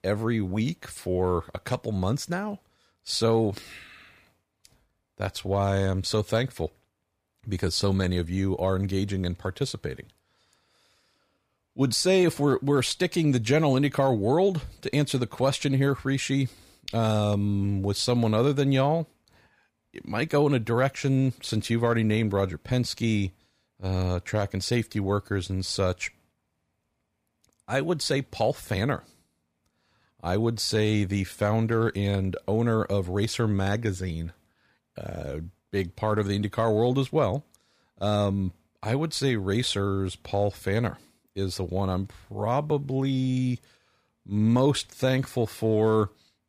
every week for a couple months now. So, that's why I'm so thankful, because so many of you are engaging and participating. Would say if we're we're sticking the general IndyCar world to answer the question here, Hrishi, um with someone other than y'all, it might go in a direction since you've already named Roger Pensky, uh, track and safety workers and such. I would say Paul Fanner. I would say the founder and owner of Racer Magazine a uh, big part of the indycar world as well um, i would say racers paul fanner is the one i'm probably most thankful for